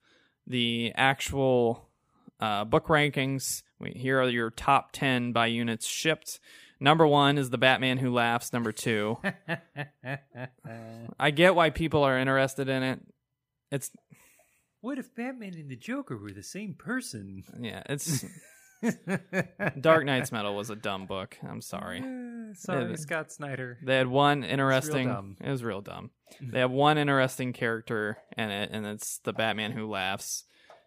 the actual uh, book rankings wait, here are your top 10 by units shipped number one is the batman who laughs number two i get why people are interested in it it's what if batman and the joker were the same person yeah it's Dark Knight's Metal was a dumb book. I'm sorry. sorry it, Scott Snyder. They had one interesting. It was real dumb. Was real dumb. they have one interesting character in it, and it's the Batman who laughs.